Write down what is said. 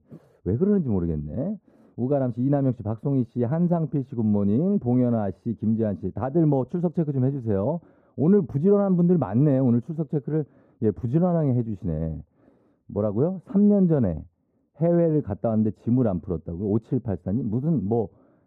왜 그러는지 모르겠네. 우가람씨 이남영씨, 박송희씨, 한상필씨 굿모닝, 봉현아씨, 김재한씨. 다들 뭐 출석체크 좀 해주세요. 오늘 부지런한 분들 많네. 요 오늘 출석체크를, 예, 부지런하게 해주시네. 뭐라고요? 3년 전에. 해외를 갔다 왔는데 짐을 안 풀었다고 요 5784님 무슨 뭐